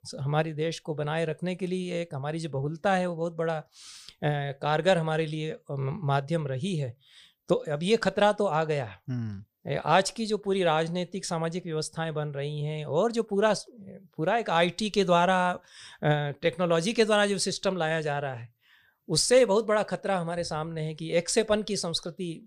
हमारे देश को बनाए रखने के लिए एक हमारी जो बहुलता है वो बहुत बड़ा कारगर हमारे लिए माध्यम रही है तो अब ये खतरा तो आ गया आज की जो पूरी राजनीतिक सामाजिक व्यवस्थाएं बन रही हैं और जो पूरा पूरा एक आईटी के द्वारा टेक्नोलॉजी के द्वारा जो सिस्टम लाया जा रहा है उससे बहुत बड़ा खतरा हमारे सामने है कि एक सेपन की संस्कृति